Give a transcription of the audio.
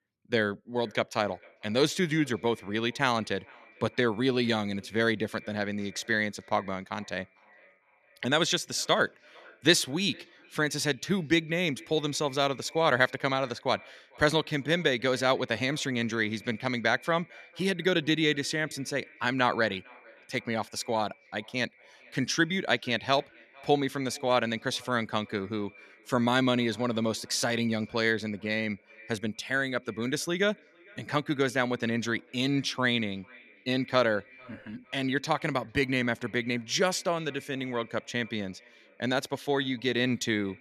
their World Cup title. And those two dudes are both really talented, but they're really young. And it's very different than having the experience of Pogba and Kante. And that was just the start. This week Francis had two big names pull themselves out of the squad or have to come out of the squad. Presnel Kimpembe goes out with a hamstring injury he's been coming back from. He had to go to Didier Deschamps and say, "I'm not ready. Take me off the squad. I can't contribute, I can't help. Pull me from the squad." And then Christopher Nkunku, who for my money is one of the most exciting young players in the game, has been tearing up the Bundesliga, and Nkunku goes down with an injury in training. In cutter. Mm-hmm. and you're talking about big name after big name just on the defending World Cup champions, and that's before you get into